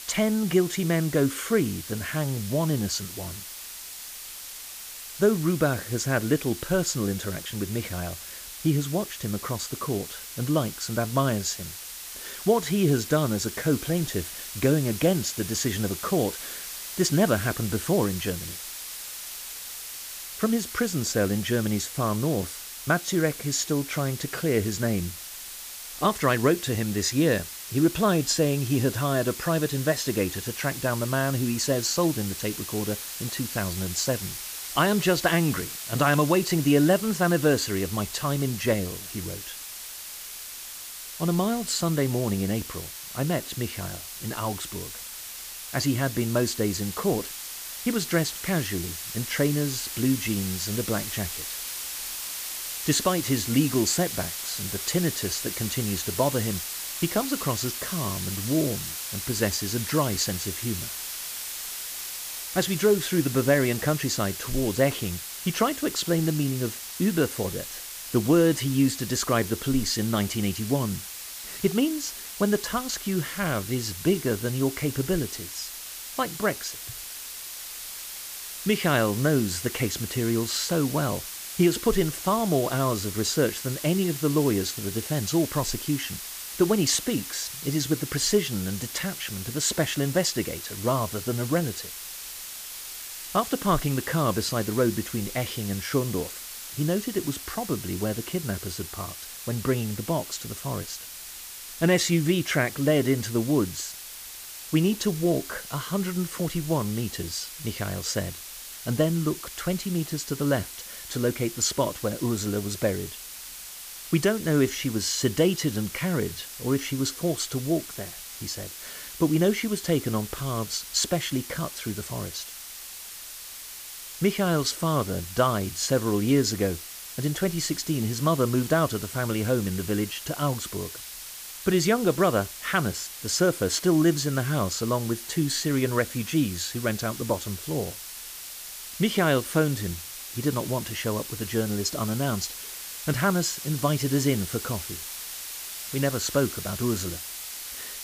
ten guilty men go free than hang one innocent one. Though Rubach has had little personal interaction with Mikhail, he has watched him across the court and likes and admires him. What he has done as a co-plaintiff, going against the decision of a court, this never happened before in Germany. From his prison cell in Germany's far north, Matsurek is still trying to clear his name. After I wrote to him this year, he replied saying he had hired a private investigator to track down the man who he says sold him the tape recorder in 2007. I am just angry and I am awaiting the eleventh anniversary of my time in jail, he wrote. On a mild Sunday morning in April, I met Mikhail in Augsburg. As he had been most days in court, he was dressed casually in trainers, blue jeans, and a black jacket. Despite his legal setbacks and the tinnitus that continues to bother him, he comes across as calm and warm and possesses a dry sense of humor. As we drove through the Bavarian countryside towards Eching, he tried to explain the meaning of Überfodet, the word he used to describe the police in 1981. It means when the task you have is bigger than your capabilities, like Brexit. Michael knows the case materials so well, he has put in far more hours of research than any of the lawyers for the defence or prosecution, that when he speaks, it is with the precision and detachment of a special investigator rather than a relative. After parking the car beside the road between Eching and Schondorf, he noted it was probably where the kidnappers had parked when bringing the box to the forest. An SUV track led into the woods. We need to walk 141 meters, Mikhail said, and then look 20 meters to the left to locate the spot where Ursula was buried. We don't know if she was sedated and carried, or if she was forced to walk there, he said. But we know she was taken on paths specially cut through the forest. Mikhail's father died several years ago, and in 2016 his mother moved out of the family home in the village to Augsburg. But his younger brother Hannes, the surfer, still lives in the house along with two Syrian refugees who rent out the bottom floor. Mikhail phoned him; he did not want to show up with a journalist unannounced, and Hannes invited us in for coffee. We never spoke about Ursula,